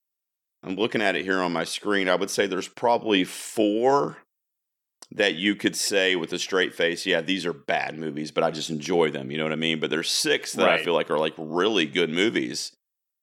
I'm looking at it here on my screen. I would say there's probably four that you could say with a straight face, yeah, these are bad movies, but I just enjoy them, you know what I mean? But there's six that right. I feel like are like really good movies.